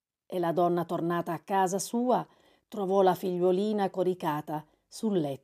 E la donna tornata a casa sua trovò la figliuolina coricata sul